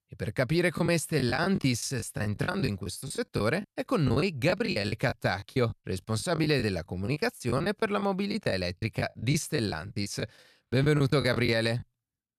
E per capire come Stellantis sta entrando in questo settore è con noi Gabriele Cattacchio, responsabile della comunicazione per la mobilità elettrica di Stellantis. Benvenuto Gabriele.